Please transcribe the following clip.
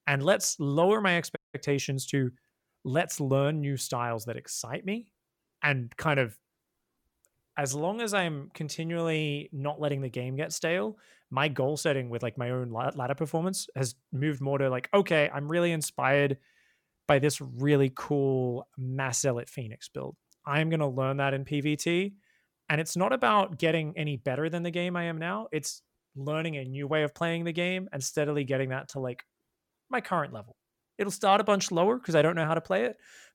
and let's lower my expectations to let's learn new styles that excite me and kind of as long as I'm continually not letting the game get stale, my goal setting with like my own ladder performance has moved more to like, okay, I'm really inspired by this really cool mass Elite phoenix build. I'm gonna learn that in PVT, and it's not about getting any better than the game I am now. It's learning a new way of playing the game and steadily getting that to like my current level. It'll start a bunch lower because I don't know how to play it.